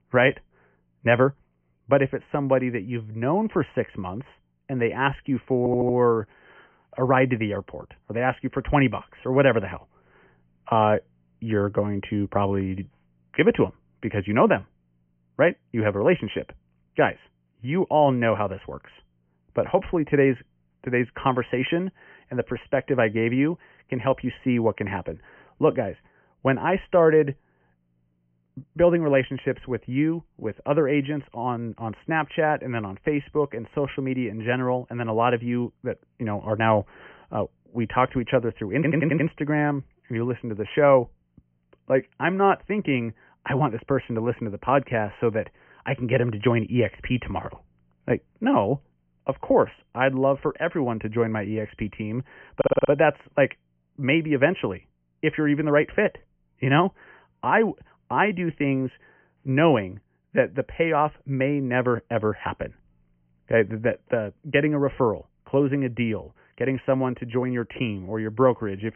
right? Never. But if it's somebody that you've known for six months and they ask you for a ride to the airport or they ask you for 20 bucks or whatever the hell, uh, you're going to probably give it to them because you know them right you have a relationship guys you all know how this works but hopefully today's today's conversation and the perspective i gave you can help you see what can happen look guys when i started building relationships with you with other agents on on snapchat and then on facebook and social media in general and then a lot of you that you know are now uh, we talk to each other through instagram and you listen to the show like i'm not thinking I want this person to listen to the podcast so that I can get him to join EXP tomorrow. Like, no, of course I'd love for everyone to join my EXP team, but that's like maybe eventually if you're even the right fit. You know, I I do things knowing that the payoff may never ever happen. Okay, that the, the getting a referral, closing a deal, getting someone to join your team or your brokerage